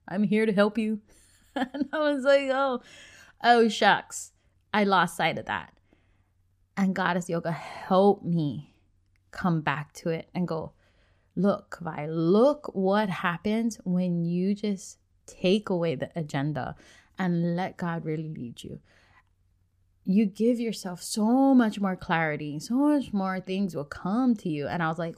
I'm here to help you. and I was like, Oh, oh, shucks. I lost sight of that. And Goddess is yoga help me come back to it and go look by look what happens when you just take away the agenda and let god really lead you you give yourself so much more clarity so much more things will come to you and i was